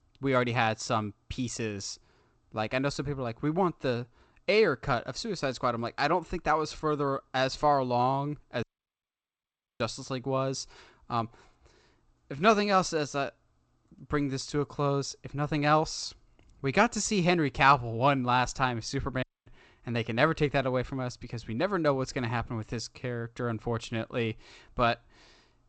we already had some pieces like I know some people are like we want the air cut of suicide squad I'm like I don't think that was further as far along as justice league was um, if nothing else as I bring this to a close if nothing else we got to see henry cavill one last time as superman and they can never take that away from us because we never know what's going to happen with this character unfortunately but